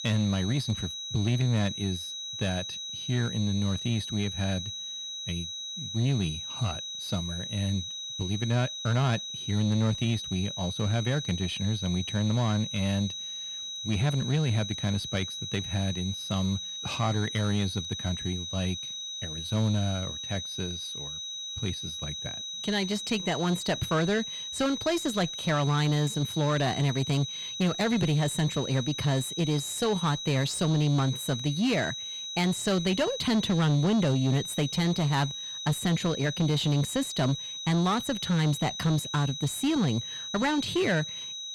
And my reason for believing that is that here in the Northeast, we have had a really hot summer. And Believe it or not, here in the Northeast, we also have air conditioners and we turn them on, and we haven't really had the kind of spikes that they've had in some hotter areas of the country, like Arizona or Texas or places like that. Can I just take that one step further? So, in places like the Carolinas and Florida and everything, you know, everybody has central air because it is so hot there so many months of the year. And so they don't tend to run window units, they tend to have a central air conditioning system. And lots of times that comes out of the ceiling. Around here,